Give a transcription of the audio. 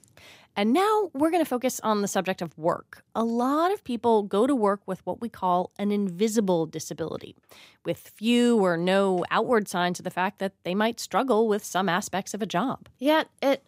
and now we're going to focus on the subject of work a lot of people go to work with what we call an invisible disability with few or no outward signs of the fact that they might struggle with some aspects of a job yet it